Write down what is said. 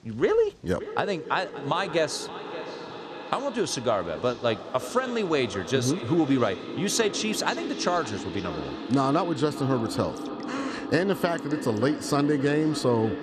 Really? Yep. I think I. My guess. I won't do a cigar bet, but like a friendly wager, just mm-hmm. who will be right. You say Chiefs, I think the Chargers will be number one. No, nah, not with Justin Herbert's health. and the fact that it's a late Sunday game, so